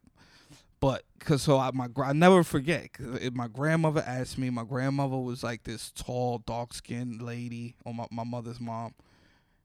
but cause so I my I never forget cause if my grandmother asked me my grandmother was like this tall dark skinned lady on oh my my mother's mom,